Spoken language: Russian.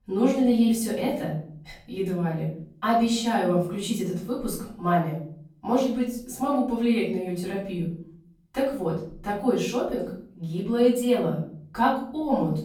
Нужно ли ей все это? Едва ли. Обещаю вам включить этот выпуск маме. Может быть, смогу повлиять на ее терапию. Так вот, такой шопинг – гиблое дело. Как омут